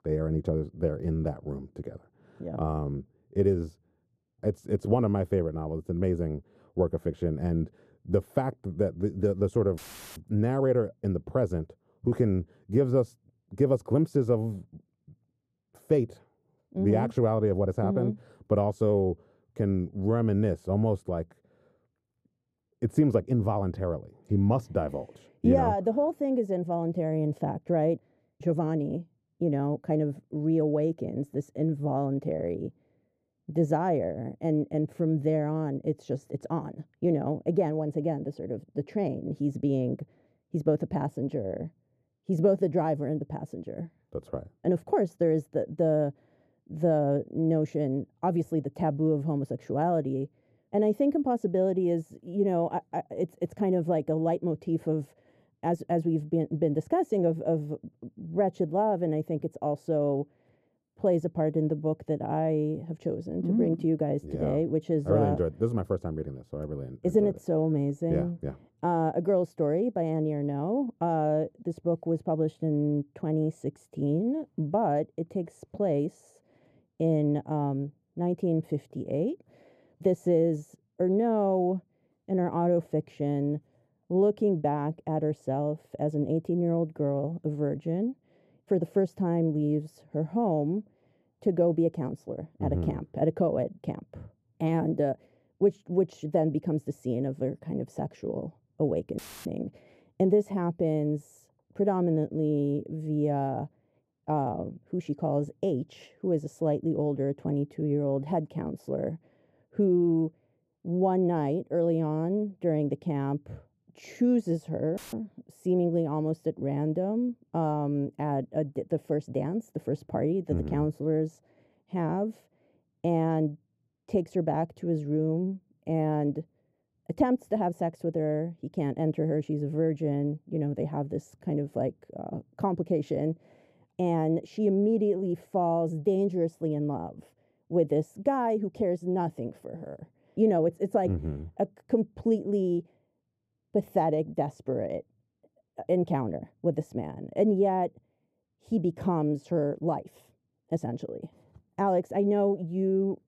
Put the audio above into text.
they are in each other's. They're in that room together. Yeah. Um, it is. It's it's one of my favorite novels. It's an amazing work of fiction, and the fact that the the, the sort of narrator in the present who can gives us give us glimpses of fate mm-hmm. the actuality of what has happened mm-hmm. but also can reminisce almost like it seems like involuntarily he must divulge you yeah know? the whole thing is involuntary in fact right giovanni you know kind of reawakens this involuntary desire and, and from there on it's just it's on you know again once again the sort of the train he's being he's both a passenger he's both a driver and the passenger that's right, and of course there is the the the notion. Obviously, the taboo of homosexuality, and I think impossibility is you know I, I, it's it's kind of like a leitmotif of as as we've been been discussing of of wretched love, and I think it's also plays a part in the book that I have chosen to mm-hmm. bring to you guys today, yeah. which is. I really uh, enjoyed. It. This is my first time reading this, so I really isn't enjoyed. it. not it so amazing? Yeah. Yeah. Uh, a Girl's Story by Annie Ernaux. Uh, this book was published in 2016, but it takes place in um, 1958. This is Ernaux in her autofiction looking back at herself as an 18-year-old girl, a virgin, for the first time leaves her home to go be a counselor at mm-hmm. a camp, at a co-ed camp, and, uh, which, which then becomes the scene of her kind of sexual... Awakening. And this happens predominantly via uh, who she calls H, who is a slightly older 22 year old head counselor, who one night early on during the camp chooses her, seemingly almost at random, um, at a d- the first dance, the first party that mm-hmm. the counselors have, and takes her back to his room and attempts to have sex with her he can't enter her she's a virgin you know they have this kind of like uh, complication and she immediately falls dangerously in love with this guy who cares nothing for her you know it's it's like mm-hmm. a completely pathetic desperate encounter with this man and yet he becomes her life essentially Alex, I know you